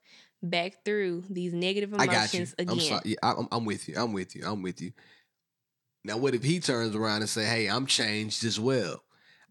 back through these negative emotions I got you. again. I'm, sorry. Yeah, I'm I'm with you. I'm with you. I'm with you. Now what if he turns around and say, "Hey, I'm changed as well.